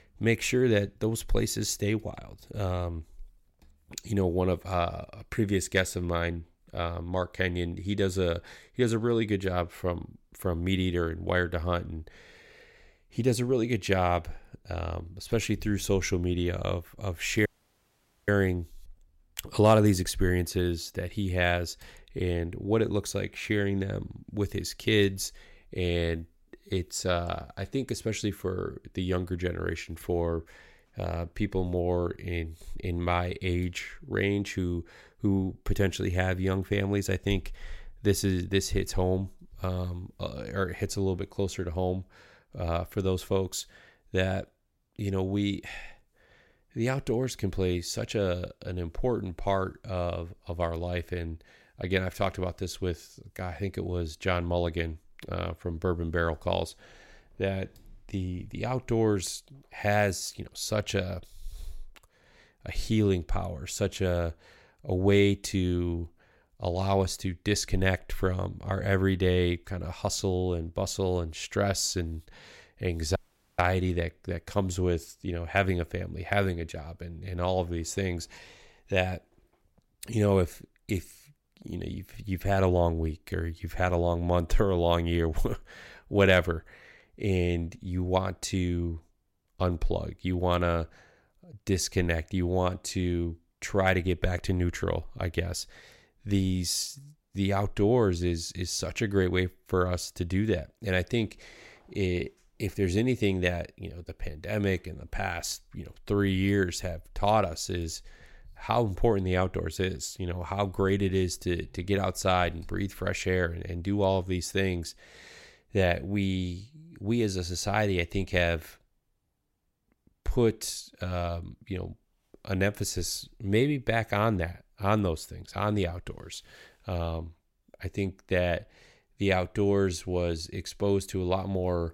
make sure that those places stay wild um you know one of uh, a previous guest of mine uh, mark kenyon he does a he does a really good job from from meat eater and wired to hunt and he does a really good job, um, especially through social media, of of sharing a lot of these experiences that he has and what it looks like sharing them with his kids. And it's uh, I think especially for the younger generation, for uh, people more in in my age range who who potentially have young families. I think this is this hits home um, or it hits a little bit closer to home. Uh, for those folks that you know we the outdoors can play such a an important part of of our life and again i've talked about this with i think it was john mulligan uh, from bourbon barrel calls that the the outdoors has you know such a a healing power such a a way to allow us to disconnect from our everyday kind of hustle and bustle and stress and anxiety that, that comes with you know having a family, having a job and, and all of these things that you know if if you know you've, you've had a long week or you've had a long month or a long year whatever, and you want to unplug. you want to disconnect. you want to try to get back to neutral, I guess. These the outdoors is, is such a great way for us to do that, and I think it, if there's anything that you know the pandemic and the past you know three years have taught us is how important the outdoors is. You know how great it is to to get outside and breathe fresh air and, and do all of these things that we we as a society I think have put um, you know an emphasis maybe back on that on those things on the outdoors um, i think that the outdoors was exposed to a lot more